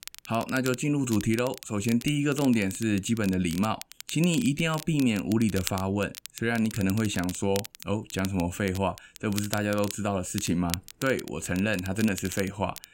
。好，那就进入主题喽。首先，第一个重点是基本的礼貌，请你一定要避免无理的发问。虽然你可能会想说：“哦，讲什么废话？这不是大家都知道的事情吗？”对我承认，他真的是废话